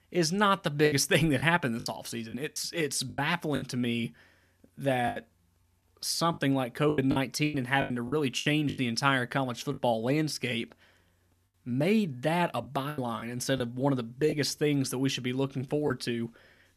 is not the biggest thing that happened this offseason. It's it's baffling to me that something like COVID nineteen and having to really change the entire college football landscape made that a byline instead of one of the biggest things that we should be looking forward to